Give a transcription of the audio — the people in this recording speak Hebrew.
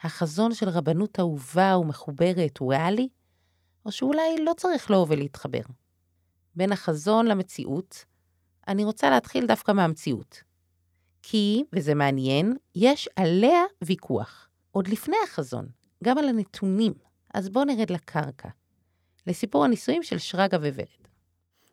החזון של רבנות אהובה ומחוברת הוא ריאלי, או שאולי לא צריך לאווה להתחבר? בין החזון למציאות, אני רוצה להתחיל דווקא מהמציאות. כי, וזה מעניין, יש עליה ויכוח. עוד לפני החזון, גם על הנתונים. אז בואו נרד לקרקע. לסיפור הנישואים של שרגא וורד.